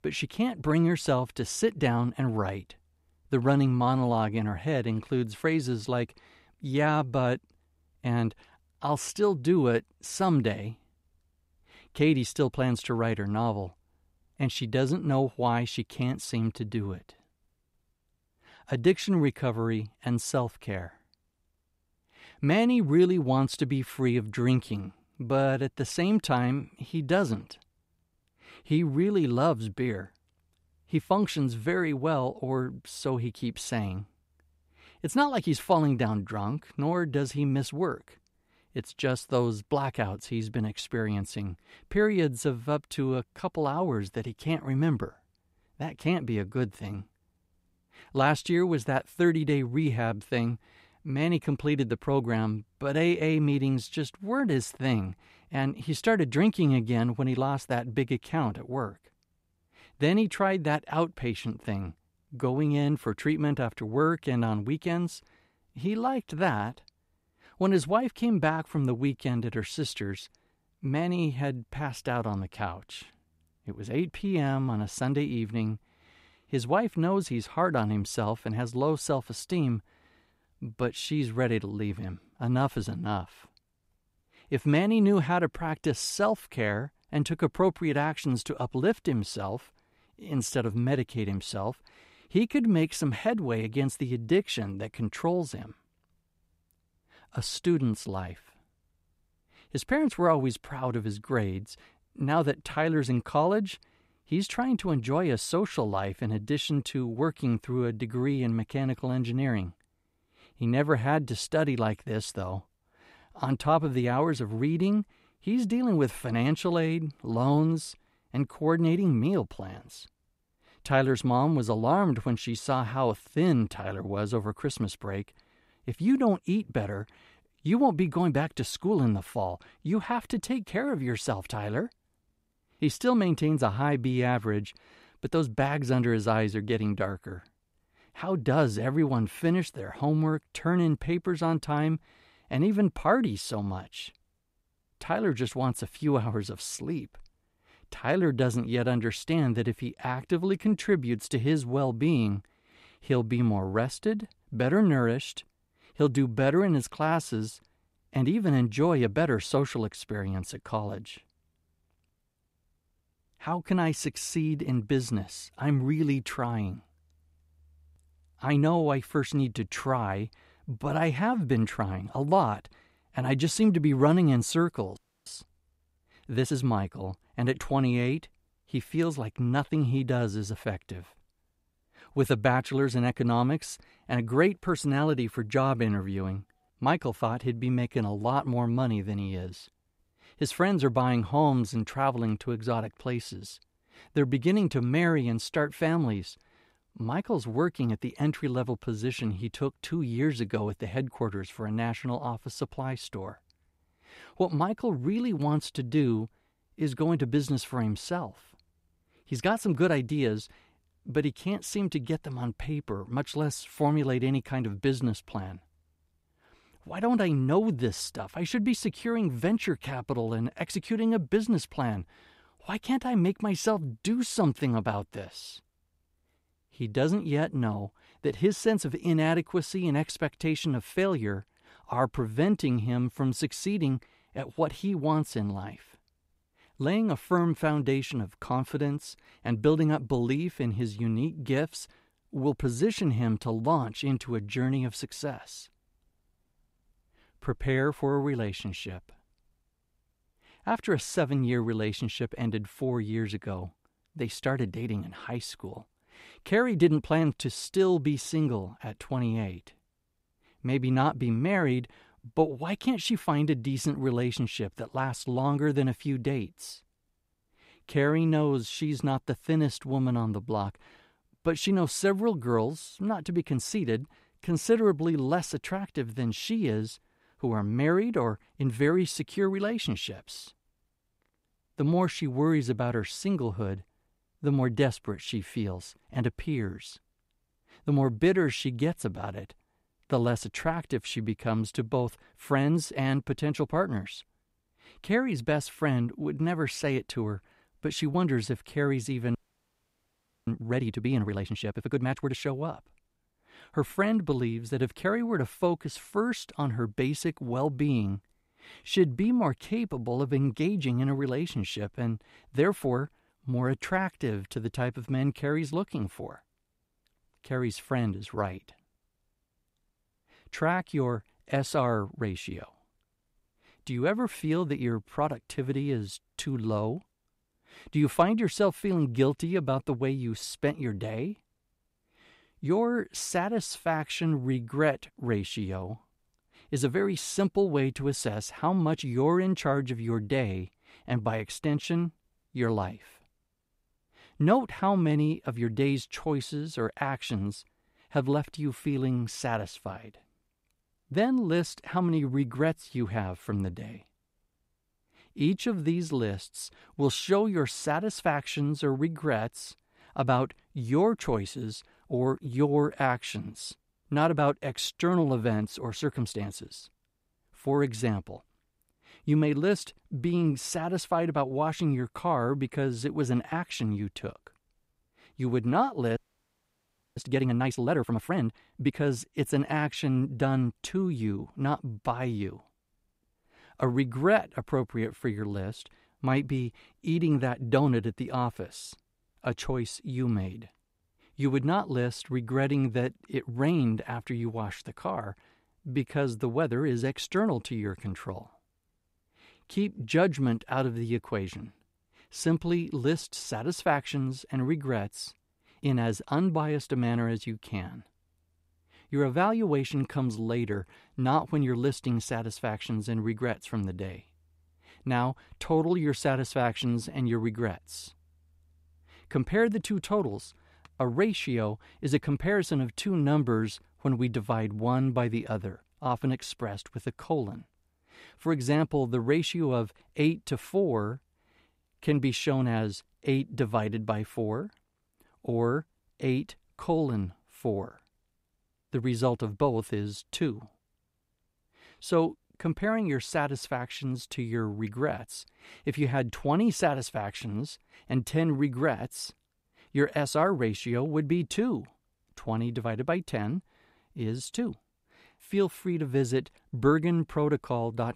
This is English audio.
but she can't bring herself to sit down and write. The running monologue in her head includes phrases like, Yeah, but, and, I'll still do it someday. Katie still plans to write her novel, and she doesn't know why she can't seem to do it. Addiction Recovery and Self Care Manny really wants to be free of drinking, but at the same time, he doesn't. He really loves beer. He functions very well, or so he keeps saying. It's not like he's falling down drunk, nor does he miss work. It's just those blackouts he's been experiencing, periods of up to a couple hours that he can't remember. That can't be a good thing. Last year was that 30 day rehab thing. Manny completed the program, but AA meetings just weren't his thing, and he started drinking again when he lost that big account at work. Then he tried that outpatient thing going in for treatment after work and on weekends. He liked that. When his wife came back from the weekend at her sister's, Manny had passed out on the couch. It was 8 p.m. on a Sunday evening. His wife knows he's hard on himself and has low self esteem, but she's ready to leave him. Enough is enough. If Manny knew how to practice self care and took appropriate actions to uplift himself instead of medicate himself, he could make some headway against the addiction that controls him. A student's life. His parents were always proud of his grades. Now that Tyler's in college, he's trying to enjoy a social life in addition to working through a degree in mechanical engineering. He never had to study like this, though. On top of the hours of reading, he's dealing with financial aid, loans, and coordinating meal plans. Tyler's mom was alarmed when she saw how thin Tyler was over Christmas break. If you don't eat better, you won't be going back to school in the fall. You have to take care of yourself, Tyler. He still maintains a high B average, but those bags under his eyes are getting darker. How does everyone finish their homework, turn in papers on time, and even party so much? Tyler just wants a few hours of sleep. Tyler doesn't yet understand that if he actively contributes to his well being, he'll be more rested, better nourished, He'll do better in his classes and even enjoy a better social experience at college. How can I succeed in business? I'm really trying. I know I first need to try, but I have been trying a lot, and I just seem to be running in circles. This is Michael, and at 28, he feels like nothing he does is effective. With a bachelor's in economics and a great personality for job interviewing, Michael thought he'd be making a lot more money than he is. His friends are buying homes and traveling to exotic places. They're beginning to marry and start families. Michael's working at the entry level position he took two years ago at the headquarters for a national office supply store. What Michael really wants to do is go into business for himself. He's got some good ideas. But he can't seem to get them on paper, much less formulate any kind of business plan. Why don't I know this stuff? I should be securing venture capital and executing a business plan. Why can't I make myself do something about this? He doesn't yet know that his sense of inadequacy and expectation of failure are preventing him from succeeding at what he wants in life. Laying a firm foundation of confidence and building up belief in his unique gifts will position him to launch into a journey of success. Prepare for a relationship. After a seven year relationship ended four years ago, they started dating in high school. Carrie didn't plan to still be single at 28, maybe not be married. But why can't she find a decent relationship that lasts longer than a few dates? Carrie knows she's not the thinnest woman on the block, but she knows several girls, not to be conceited, considerably less attractive than she is who are married or in very secure relationships. The more she worries about her singlehood, the more desperate she feels and appears. The more bitter she gets about it, the less attractive she becomes to both friends and potential partners. Carrie's best friend would never say it to her, but she wonders if Carrie's even ready to be in a relationship if a good match were to show up. Her friend believes that if Carrie were to focus first on her basic well-being, she'd be more capable of engaging in a relationship and, therefore, more attractive to the type of men Carrie's looking for. Carrie's friend is right. Track your SR ratio. Do you ever feel that your productivity is too low? Do you find yourself feeling guilty about the way you spent your day? Your satisfaction regret ratio is a very simple way to assess how much you're in charge of your day and, by extension, your life. Note how many of your day's choices or actions have left you feeling satisfied. Then list how many regrets you have from the day. Each of these lists will show your satisfactions or regrets about your choices or your actions, not about external events or circumstances. For example, you may list being satisfied about washing your car because it was an action you took. You would not list getting a nice letter from a friend. Because it's an action done to you, not by you. A regret appropriate for your list might be eating that donut at the office, a choice you made. You would not list regretting that it rained after you washed the car because the weather is external to your control. Keep judgment out of the equation. Simply list satisfactions and regrets in as unbiased a manner as you can. Your evaluation comes later, not when you're listing satisfactions and regrets from the day. Now, total your satisfactions and your regrets. Compare the two totals. A ratio is a comparison of two numbers when we divide one by the other, often expressed with a colon. For example, the ratio of 8 to 4 can be shown as 8 divided by 4 or 8 colon 4. The result of both is 2. So, comparing your satisfactions to your regrets, if you had 20 satisfactions and 10 regrets, your SR ratio would be 2. 20 divided by 10 is 2. Feel free to visit